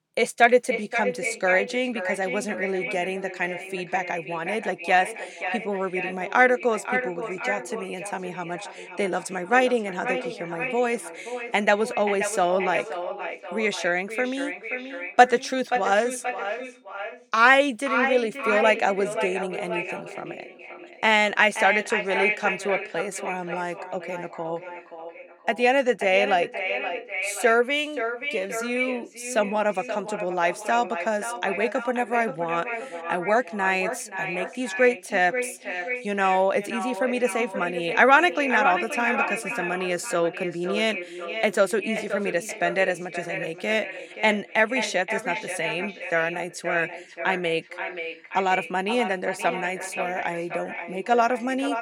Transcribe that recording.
it started to become discouraging because i wasn't really getting the kind of feedback i wanted like yes people were reading my articles people would reach out to me and tell me how much they loved my writing and how they could hear my voice and that was always so like reassuring for me but the truth was i didn't really feel like i was gaining anything from it and I started to really come to a place where I'm like, okay, Nicole, at the end of the day, like serving gives you somewhat of a comfortable lifestyle because I wake up whenever I want. I work nights. I make these great tips. You know, it's easy for me to save money. Ironically, not all the time because since the money is so convenient, it's also easy for me to spend it as much as I make it. And every shift is not the same. There are nights where I make a lot of money and then there's some nights where I don't make a lot of money.